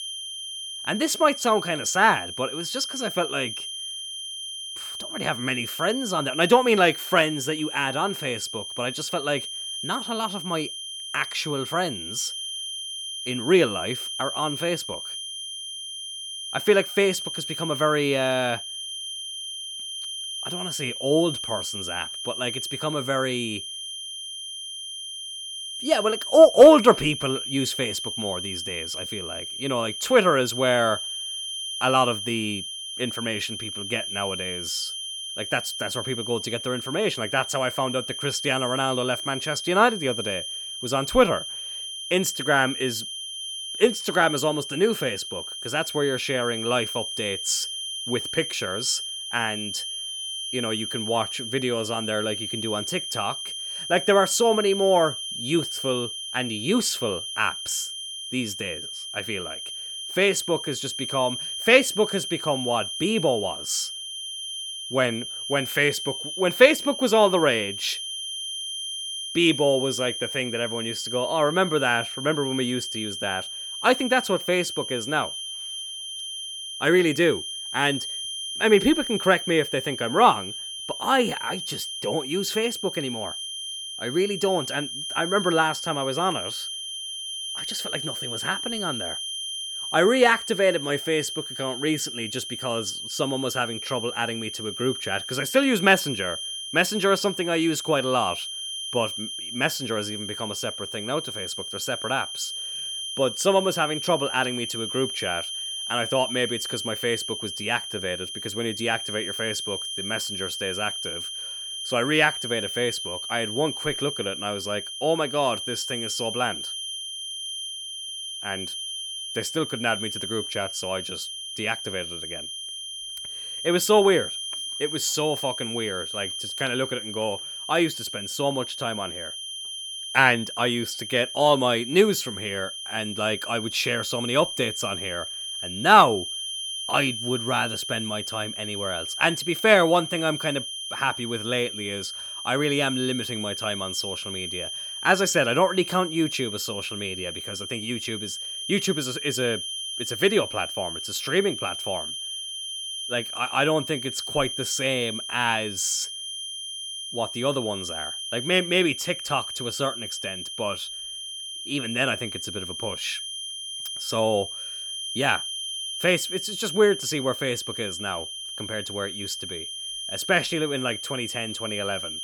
and this might sound kind of sad but it was just because i felt like don't really have many friends on there and i don't mean like friends that you add on facebook but i just felt like not a lot of my actual friends in real life are on Facebook. I feel like Facebook has become a very, uh, I don't want to say old person's app, but like it's become a very, yeah, well, like oh, older people use Facebook more these days, I feel like. You know, like Twitter is where a lot of the information people get nowadays. Like that's, that's where people go to get their information. Like that's how I found out that Cristiano Ronaldo left Manchester United the other day. It was on Twitter, Instagram is, Instagram is almost the new Facebook because that's where you're sharing life updates with pictures and, you know, you can watch videos on there like you can do on TikTok. Like there are so many more youthful and useful apps these days. I feel like Facebook has just become Facebook has become what Bebo was. When when Facebook when Facebook was all the rage, b-ball was like the thing that everyone used to go, oh remember that. Remember when we used to use that? I think that's what Facebook is now. I really do. And I mean people can correct me if they think I'm wrong, but I, I just don't use Facebook anymore. I really don't. And I remember last time I was on it, I just felt like nothing was happening on there. I reactivated my Facebook account recently just because someone was having trouble adding me to a group chat. Because I still use Messenger. Messenger is something I use quite a lot. But Messenger has even become a separate thing now to Facebook. They're separate apps. But someone was having trouble adding me to a group chat. And I thought maybe it's because my Facebook was deactivated. Because when you deactivate your Facebook, the Messenger stays active. So I reactivated Facebook. I had one quick look at it and I was like, oh my god, this thing is so bland. And they still couldn't add me to the group chat so i just deactivated it again it was so weird it was so fucking weird like just kind of look at it and go i used to spend so much time on here and i used to get all my news from here and like i would share so many updates on here and now i would rather spend my time anywhere else and to be fair one thing i'm kind of happy with lately is i really am limiting my time on social media as i said i don't really count youtube as social media because i think youtube is youtube is a, is a it's a video platform it's a streaming platform like I, I don't think it's quite the same as what the other ones are like may, maybe tiktok to a certain extent but even then i think it's a bit of a push so yeah face it's, it's just weird to see where facebook is now compared to where it used to be Especially in, like,